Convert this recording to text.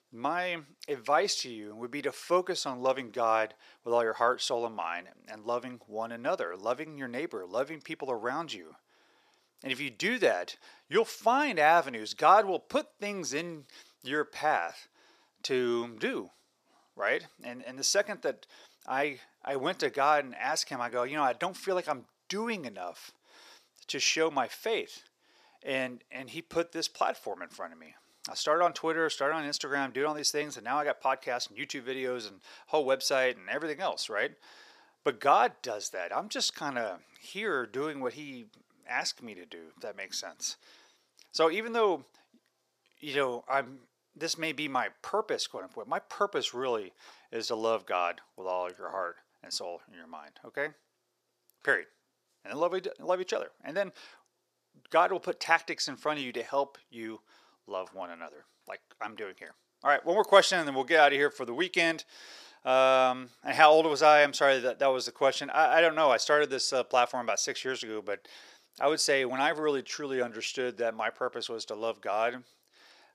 my advice to you would be to focus on loving God with all your heart, soul and mind, and loving one another, loving your neighbor, loving people around you. And if you do that, you'll find avenues. God will put things in your path to do, right? and And the second that, I I went to God and asked him, I go, you know, I don't feel like I'm doing enough to show my faith. And and he put this platform in front of me. I started on Twitter, started on Instagram, doing all these things, and now I got podcasts and YouTube videos and whole website and everything else, right? But God does that. I'm just kind of here doing what he asked me to do, if that makes sense. So even though, you know, I'm this may be my purpose, quote unquote. My purpose really is to love God with all of your heart and soul and your mind, okay? Period. And love, love each other. And then God will put tactics in front of you to help you love one another, like I'm doing here. All right, one more question, and then we'll get out of here for the weekend. Um, and how old was I? I'm sorry that that was the question. I, I don't know. I started this uh, platform about six years ago, but I would say when I really truly understood that my purpose was to love God